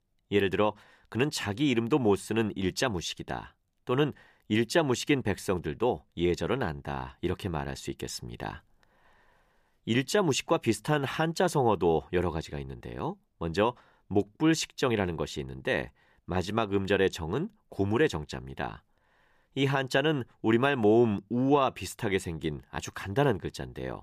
예를 들어, 그는 자기 이름도 못 쓰는 일자 무식이다. 또는 일자 무식인 백성들도 예절은 안다. 이렇게 말할 수 있겠습니다. 일자 무식과 비슷한 한자 성어도 여러 가지가 있는데요. 먼저, 목불식정이라는 것이 있는데, 마지막 음절의 정은 고물의 정자입니다. 이 한자는 우리말 모음 우와 비슷하게 생긴 아주 간단한 글자인데요.